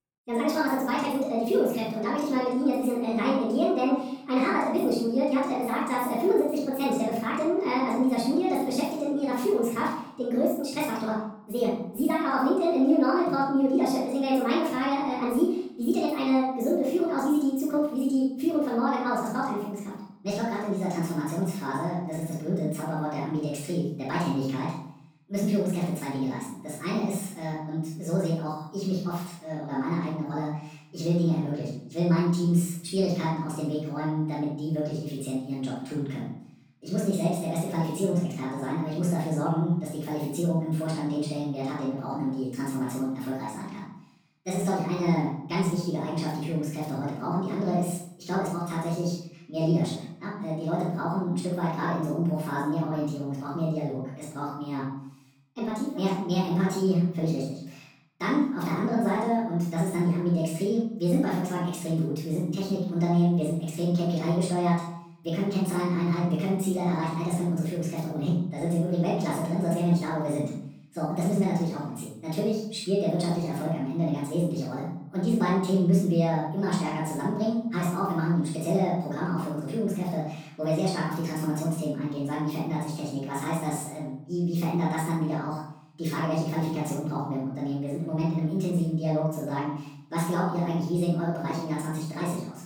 Sie haben es angesprochen, was dazu beiträgt, sind äh, die Führungskräfte. Und da möchte ich mal mit Ihnen jetzt ein bisschen äh, reingehen, äh, denn eine Harvard Business Studie, die hat äh, besagt, dass äh, 75 Prozent der Befragten, äh, also in dieser Studie, dass die Beschäftigten in ihrer Führungskraft den größten Stressfaktor sehen. Sie sagen auch auf LinkedIn: A new normal braucht new Leadership. Deswegen wäre jetzt so meine Frage äh, an Sie. Wie sieht denn jetzt eine gesunde Führung aus? Wie sieht die Zukunft? Wie sieht die Führung von morgen aus? Was braucht eine Führungskraft? ich glaube, gerade in dieser Transformationsphase, das ist das berühmte Zauberwort der Ambidextrie, der Beidhändigkeit, müssen Führungskräfte zwei Dinge leisten. Das eine ist, und so sehe auch ich mich oft oder meine eigene Rolle. Ich will Dinge ermöglichen. Ich will meinen Teams Schwierigkeiten aus dem Weg räumen, damit die wirklich effizient ihren Job tun können. Ich muss nicht selbst der beste Qualifizierungsexperte sein, aber ich muss dafür sorgen, dass die Qualifizierung im Vorstand den Stellenwert hat, den wir brauchen, damit die Transformation erfolgreich sein kann. Das ist, glaube ich, eine ganz wichtige Eigenschaft, die Führungskräfte heute brauchen. Die andere ist, ich glaube, es braucht tatsächlich... Mehr Leadership. Ja, die Leute brauchen ein Stück weit gerade in so Umbruchphasen mehr Orientierung. Es braucht mehr Dialog. Es braucht mehr Empathie. Mehr, vielleicht? mehr Empathie, völlig richtig. Dann auf der anderen Seite und das ist dann die Ambidextrie. Wir sind bei Volkswagen extrem gut. Wir sind ein Technikunternehmen. Wir sind extrem KPI gesteuert. Wir können Kennzahlen einhalten. Wir können Ziele erreichen. All das können unsere Führungskräfte ohnehin. Da sind sie im Übrigen Weltklasse drin, sonst wären wir nicht da, wo wir sind. So, und das müssen wir natürlich auch mitziehen. Natürlich spielt der wirtschaftliche Erfolg am Ende eine ganz wesentliche Rolle. Und diese beiden Themen müssen wir immer stärker zusammenbringen. Heißt auch, wir machen spezielle Programme auch für unsere Führungskräfte, wo wir sehr stark auf die Transformationsthemen eingehen, sagen, wie verändert sich Technik, was heißt das, wie, wie verändert das dann wieder auch. Die Frage, welche Qualifikation brauchen wir im Unternehmen? Wir sind im Moment in einem intensiven Dialog zu sagen, was glaubt ihr eigentlich, wie sehen eure Bereiche im Jahr 2030 aus?